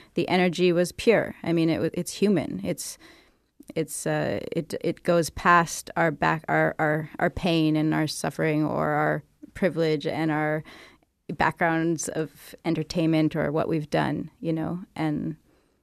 the energy was pure i mean it, it's human it's it's uh, it it goes past our back our our our pain and our suffering or our privilege and our backgrounds of entertainment or what we've done you know and